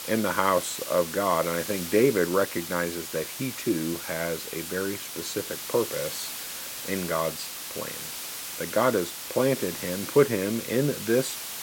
in the house of god and i think david recognizes that he too has a very specific purpose in god's plan that god has planted him put him in this